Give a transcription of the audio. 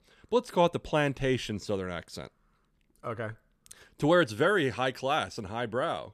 but let's call it the plantation southern accent okay to where it's very high class and high brow